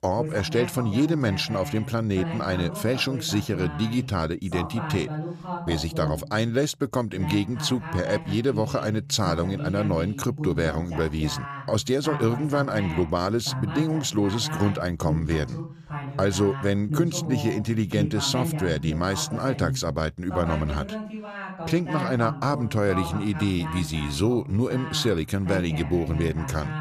Orb erstellt von jedem Menschen auf dem Planeten eine fälschungssichere digitale Identität. Wer sich darauf einlässt, bekommt im Gegenzug per App jede Woche eine Zahlung in einer neuen Kryptowährung überwiesen. Aus der soll irgendwann ein globales bedingungsloses Grundeinkommen werden. Also, wenn künstliche intelligente Software die meisten Alltagsarbeiten übernommen hat, Klingt nach einer abenteuerlichen Idee, wie sie so nur im Silicon Valley geboren werden kann.